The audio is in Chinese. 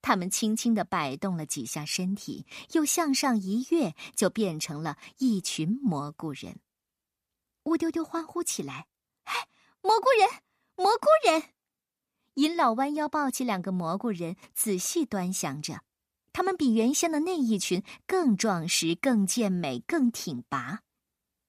他们轻轻地摆动了几下身体，又向上一跃，就变成了一群蘑菇人。乌丢丢欢呼起来：“嘿、哎，蘑菇人，蘑菇人！”尹老弯腰抱起两个蘑菇人，仔细端详着。他们比原先的那一群更壮实、更健美、更挺拔